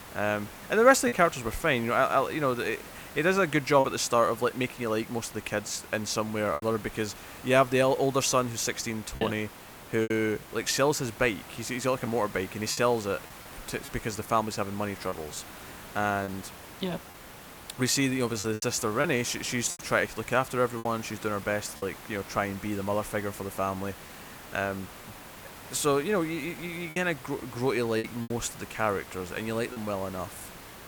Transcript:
Um, and the rest of the characters were fine. You know, I, I, you know, it, it does a good job at the start of like making you like most of the kids in some way or other because you have the el- older son who's sixteen, Tony who like sells his bike he's, he's got like a motorbike and he sells it to, because the family's having money troubles and yeah we see the obviously the sister renee she, she's like trying to look after everyone she's doing her best to like you know try and be the mother figure for the family um mm-hmm. so you know you're you, you gonna grow, grow to like most of the characters and you like them well enough